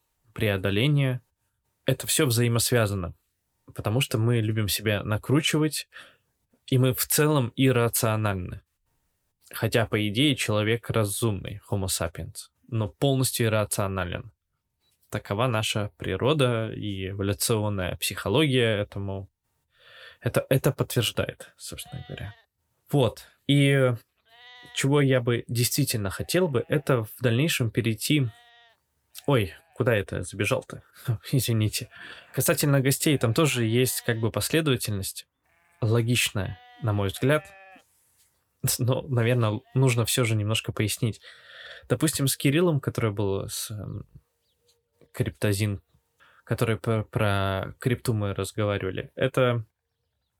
Преодоление это все взаимосвязано, потому что мы любим себя накручивать, и мы в целом иррациональны. Хотя, по идее, человек разумный homo sapiens, но полностью иррационален. Такова наша природа и эволюционная психология этому это, это подтверждает, собственно говоря. Вот. И чего я бы действительно хотел бы, это в дальнейшем перейти. Ой! куда это забежал-то? Извините. Касательно гостей, там тоже есть как бы последовательность логичная, на мой взгляд. Но, наверное, нужно все же немножко пояснить. Допустим, с Кириллом, который был с Криптозин, который про, про крипту мы разговаривали, это,